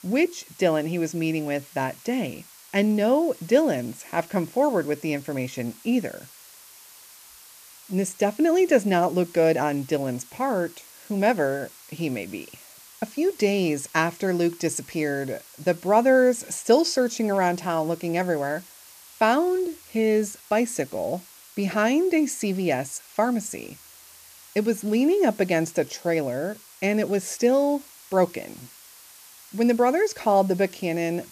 which Dylan he was meeting with that day. And no Dylans have come forward with the information either. This definitely does not look good on Dylan's part, whomever he may be. A few days after Luke disappeared, the brothers, still searching around town looking everywhere, found his bicycle behind a CVS pharmacy. It was leaning up against a trailer and it was still broken. When the brothers called the Buchanan